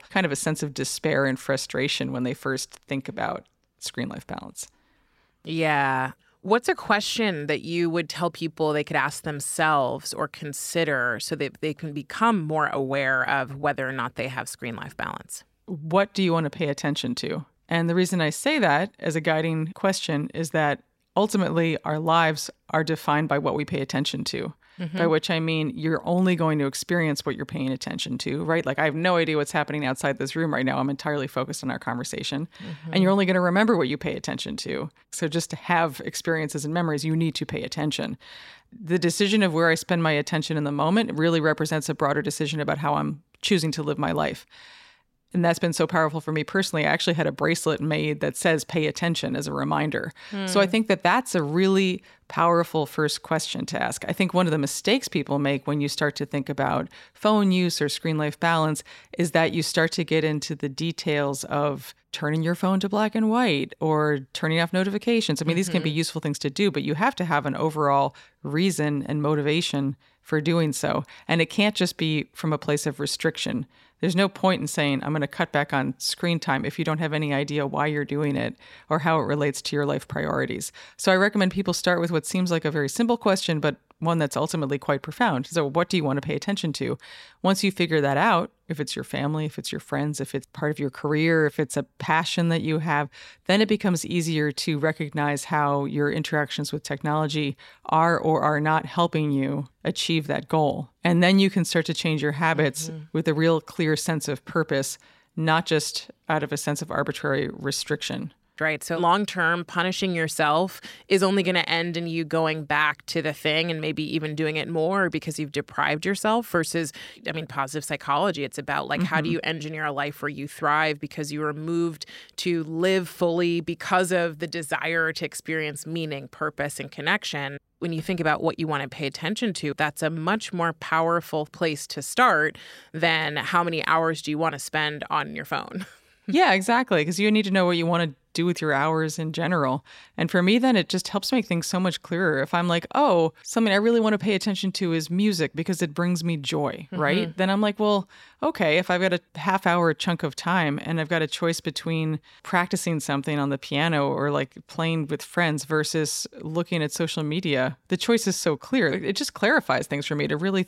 kind of a sense of despair and frustration when they first think about Screen life balance. Yeah. What's a question that you would tell people they could ask themselves or consider so that they can become more aware of whether or not they have screen life balance? What do you want to pay attention to? And the reason I say that as a guiding question is that ultimately our lives are defined by what we pay attention to. Mm-hmm. By which I mean, you're only going to experience what you're paying attention to, right? Like, I have no idea what's happening outside this room right now. I'm entirely focused on our conversation. Mm-hmm. And you're only going to remember what you pay attention to. So, just to have experiences and memories, you need to pay attention. The decision of where I spend my attention in the moment really represents a broader decision about how I'm choosing to live my life. And that's been so powerful for me personally. I actually had a bracelet made that says, pay attention as a reminder. Mm. So I think that that's a really powerful first question to ask. I think one of the mistakes people make when you start to think about phone use or screen life balance is that you start to get into the details of turning your phone to black and white or turning off notifications. I mean, mm-hmm. these can be useful things to do, but you have to have an overall reason and motivation for doing so. And it can't just be from a place of restriction. There's no point in saying, I'm going to cut back on screen time if you don't have any idea why you're doing it or how it relates to your life priorities. So, I recommend people start with what seems like a very simple question, but one that's ultimately quite profound. So, what do you want to pay attention to? Once you figure that out, if it's your family, if it's your friends, if it's part of your career, if it's a passion that you have, then it becomes easier to recognize how your interactions with technology are or are not helping you achieve that goal. And then you can start to change your habits mm-hmm. with a real clear sense of purpose, not just out of a sense of arbitrary restriction. Right. So mm-hmm. long term, punishing yourself is only going to end in you going back to the thing and maybe even doing it more because you've deprived yourself versus, I mean, positive psychology. It's about like, mm-hmm. how do you engineer a life where you thrive because you are moved to live fully because of the desire to experience meaning, purpose, and connection? when you think about what you want to pay attention to that's a much more powerful place to start than how many hours do you want to spend on your phone yeah exactly because you need to know what you want to do with your hours in general. And for me, then it just helps make things so much clearer. If I'm like, oh, something I really want to pay attention to is music because it brings me joy, mm-hmm. right? Then I'm like, well, okay, if I've got a half hour chunk of time and I've got a choice between practicing something on the piano or like playing with friends versus looking at social media, the choice is so clear. It just clarifies things for me to really